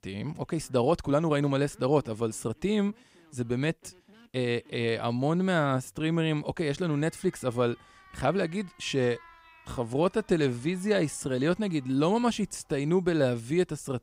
סרטים, okay, אוקיי, סדרות, כולנו ראינו מלא סדרות, אבל סרטים זה באמת uh, uh, המון מהסטרימרים, אוקיי, okay, יש לנו נטפליקס, אבל אני חייב להגיד שחברות הטלוויזיה הישראליות, נגיד, לא ממש הצטיינו בלהביא את